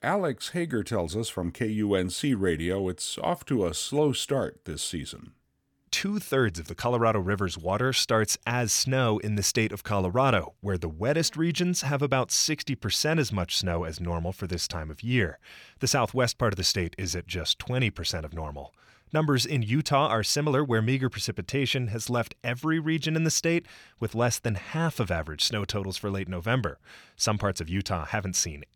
Alex Hager tells us from KUNC Radio, it's off to a slow start this season. Two thirds of the Colorado River's water starts as snow in the state of Colorado, where the wettest regions have about 60% as much snow as normal for this time of year. The southwest part of the state is at just 20% of normal. Numbers in Utah are similar, where meager precipitation has left every region in the state with less than half of average snow totals for late November. Some parts of Utah haven't seen